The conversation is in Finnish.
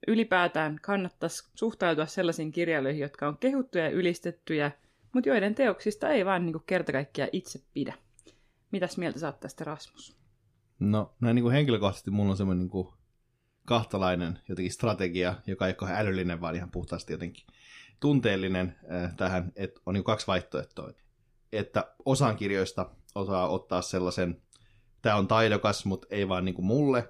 ylipäätään kannattaisi suhtautua sellaisiin kirjailijoihin, jotka on kehuttuja ja ylistettyjä, mutta joiden teoksista ei vaan niin kuin kertakaikkiaan itse pidä. Mitäs mieltä saat tästä, Rasmus? No, näin niin kuin henkilökohtaisesti mulla on semmoinen niin kuin kahtalainen jotenkin strategia, joka ei ole älyllinen, vaan ihan puhtaasti jotenkin tunteellinen tähän, että on kaksi vaihtoehtoa. Että osan kirjoista osaa ottaa sellaisen, tämä on taidokas, mutta ei vaan niin mulle